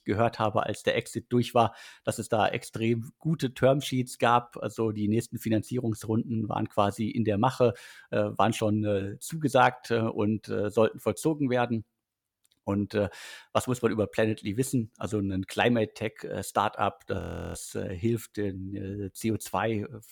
gehört habe, als der Exit durch war, dass es da extrem gute Termsheets gab. Also die nächsten Finanzierungsrunden waren quasi in der Mache, waren schon zugesagt und sollten vollzogen werden. Und äh, was muss man über Planetly wissen? Also ein Climate-Tech-Startup, das äh, hilft, den äh,